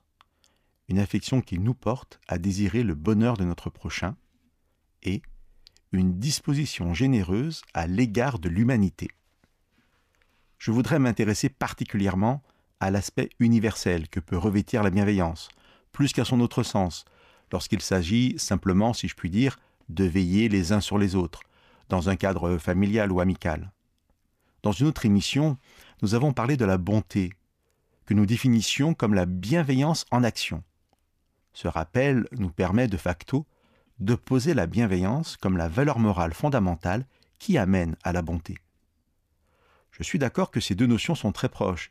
Une affection qui nous porte à désirer le bonheur de notre prochain et une disposition généreuse à l'égard de l'humanité. Je voudrais m'intéresser particulièrement à l'aspect universel que peut revêtir la bienveillance, plus qu'à son autre sens, lorsqu'il s'agit simplement, si je puis dire, de veiller les uns sur les autres, dans un cadre familial ou amical. Dans une autre émission, nous avons parlé de la bonté, que nous définissions comme la bienveillance en action. Ce rappel nous permet de facto de poser la bienveillance comme la valeur morale fondamentale qui amène à la bonté. Je suis d'accord que ces deux notions sont très